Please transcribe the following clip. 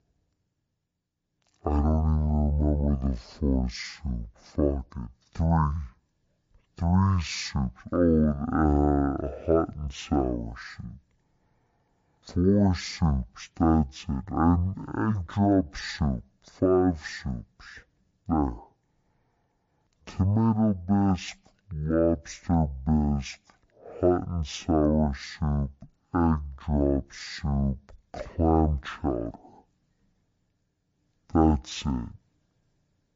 I don't even remember the fourth soup. Fuck it. Three. Three soups. Oh, uh, hot and sour soup. Four soups. That's it. And egg drop soup. Five soups. There. Tomato bisque, lobster bisque, hot and sour soup, egg drop soup, clam chowder. That's it.